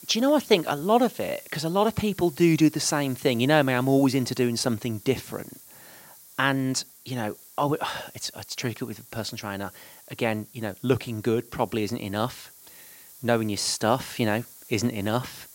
you know? I think a lot of it, because a lot of people do do the same thing. You know, I mean, I'm always into doing something different. And you know, oh, it's it's tricky with a personal trainer. Again, you know, looking good probably isn't enough. Knowing your stuff, you know, isn't enough.